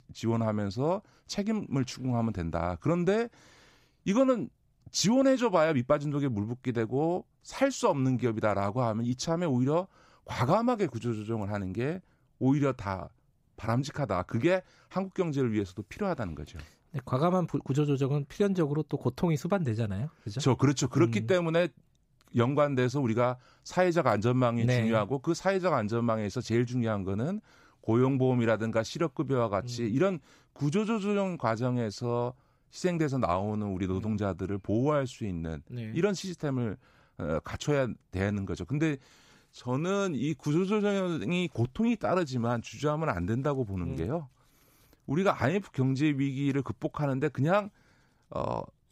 지원하면서 책임을 추궁하면 된다. 그런데 이거는 지원해 줘봐야 밑 빠진 독에 물붓기 되고 살수 없는 기업이다 라고 하면 이참에 오히려 과감하게 구조조정을 하는 게 오히려 다 바람직하다. 그게 한국 경제를 위해서도 필요하다는 거죠. 네, 과감한 구조조정은 필연적으로 또 고통이 수반되잖아요. 그렇죠. 그렇죠. 그렇죠. 그렇기 음. 때문에 연관돼서 우리가 사회적 안전망이 네. 중요하고 그 사회적 안전망에서 제일 중요한 거는 고용보험이라든가 실업급여와 같이 이런 구조조정 과정에서 희생돼서 나오는 우리 노동자들을 보호할 수 있는 이런 시스템을 갖춰야 되는 거죠. 근데 저는 이 구조조정이 고통이 따르지만 주저하면 안 된다고 보는 게요. 우리가 IMF 경제위기를 극복하는데 그냥, 어,